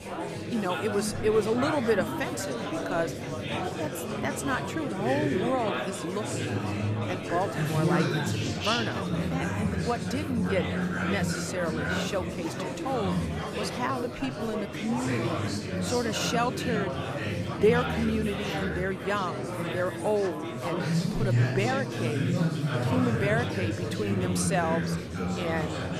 you know it was it was a little bit offensive because that, that's that's not true the whole world is looking at baltimore like it's an inferno and that and what didn't get necessarily showcased or told was how the people in the community sort of sheltered their community and their young and their old, and put a barricade, human barricade, between themselves and